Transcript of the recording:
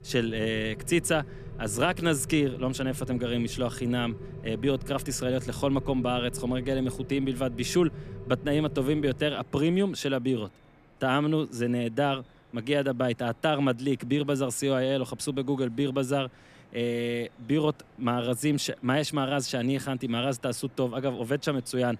של אה, קציצה, אז רק נזכיר, לא משנה איפה אתם גרים, משלוח חינם, אה, בירות קראפט ישראליות לכל מקום בארץ, חומרי גלם איכותיים בלבד, בישול בתנאים הטובים ביותר, הפרימיום של הבירות. טעמנו, זה נהדר. מגיע עד הבית, האתר מדליק, ביר בירבזאר co.il, או חפשו בגוגל ביר בירבזאר, אה, בירות, מארזים, ש... מה יש מארז שאני הכנתי, מארז תעשו טוב, אגב, עובד שם מצוין,